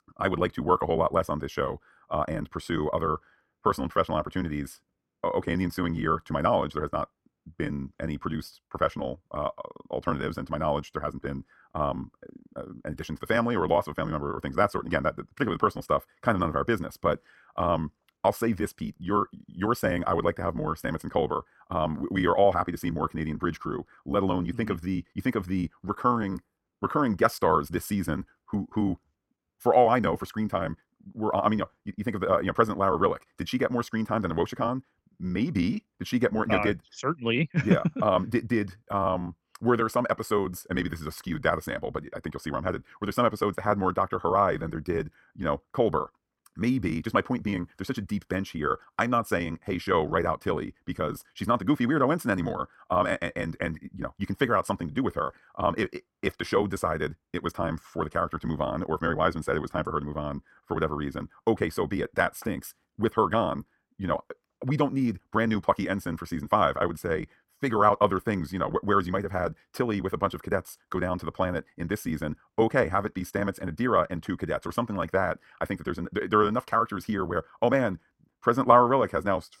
"I would like to work a whole lot less on this show uh, and pursue other personal and professional opportunities." Okay, in the ensuing year, to my knowledge, there has not been any produced professional uh, alternatives, and to my knowledge, there hasn't been. Um, uh, in addition to the family, or a loss of a family member, or things of that sort. And Again, that, that particularly the personal stuff, kind of none of our business. But um, I'll say this, Pete: you're you're saying I would like to have more Stamets and Culver. Um, we, we are all happy to see more Canadian Bridge Crew. Let alone you mm-hmm. think of the you think of the recurring recurring guest stars this season who who, for all I know, for screen time were uh, I mean you know. You, you think of the uh, you know President Lara Rillick. Did she get more screen time than the Woshikan Maybe. Did she get more? You uh, know, did certainly. yeah. Um, did did um, were there some episodes? And maybe this is a skewed data sample, but I think you'll see where I'm headed. Were there some episodes that had more Doctor Harai than there did you know Colber? Maybe. Just my point being, there's such a deep bench here. I'm not saying, "Hey, show, write out Tilly," because she's not the goofy weirdo Ensign anymore. Um, and, and, and and you know, you can figure out something to do with her. Um, if if the show decided it was time for the character to move on, or if Mary Wiseman said it was time for her to move on for whatever reason, okay, so be it. That stinks. With her gone, you know, we don't need brand new plucky Ensign for season five. I would say figure out other things, you know, wh- whereas you might have had Tilly with a bunch of cadets go down to the planet in this season. Okay. Have it be Stamets and Adira and two cadets or something like that. I think that there's an, there, there are enough characters here where, oh man, president Laura Rillick has now